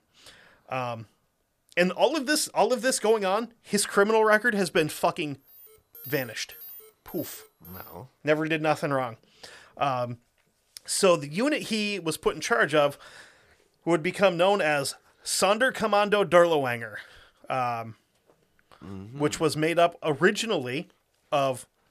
Um, and all of this, all of this going on, his criminal record has been fucking vanished. Poof, no, never did nothing wrong. Um, so the unit he was put in charge of. Would become known as Sonderkommando Derlewanger, um, mm-hmm. which was made up originally of